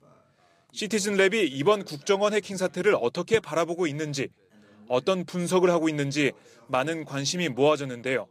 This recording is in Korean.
시티즌랩이 이번 국정원 해킹 사태를 어떻게 바라보고 있는지, 어떤 분석을 하고 있는지, 많은 관심이 모아졌는데요.